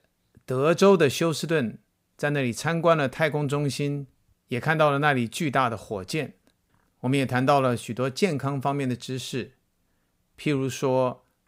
德州的休斯顿，在那里参观了太空中心，也看到了那里巨大的火箭。我们也谈到了许多健康方面的知识，譬如说